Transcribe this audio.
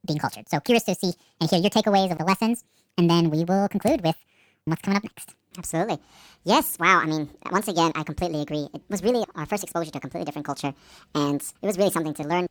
being cultured. So, curious to see and hear your takeaways of the lessons. And then we will conclude with what's coming up next. Absolutely. Yes. Wow. I mean, once again, I completely agree. It was really our first exposure to a completely different culture and it was really something to learn